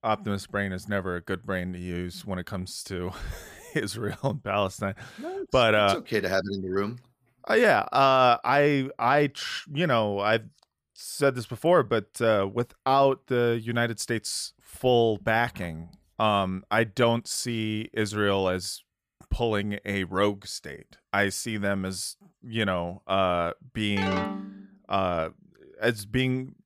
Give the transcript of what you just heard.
optimist brain is never a good brain to use when it comes to Israel and Palestine. No, it's, but it's uh, okay to have it in the room. Uh, yeah. Uh. I. I. You know. I. have said this before but uh without the United States full backing um i don't see israel as pulling a rogue state i see them as you know uh being uh as being